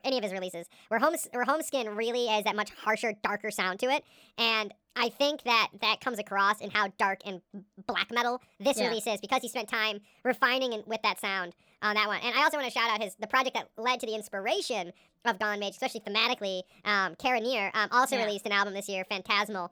any of his releases. Where homes, where homeskin really has that much harsher, darker sound to it, and i think that that comes across in how dark and black metal this yeah. release is because he spent time refining and with that sound on that one and i also want to shout out his the project that led to the inspiration of gone mage especially thematically karinier um, um, also yeah. released an album this year phantasmal uh,